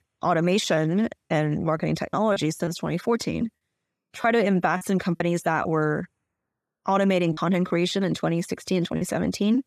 automation and marketing technology since 2014, try to invest in companies that were automating content creation in 2016,